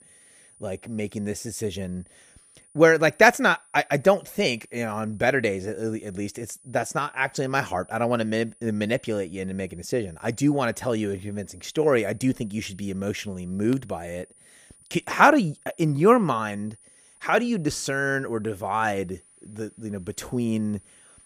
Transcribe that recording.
like making this decision. Where like, that's not, I, I don't think, you know, on better days, at, at least it's, that's not actually in my heart. I don't want to manip- manipulate you into making a decision. I do want to tell you a convincing story. I do think you should be emotionally moved by it. How do you, in your mind, how do you discern or divide the, you know, between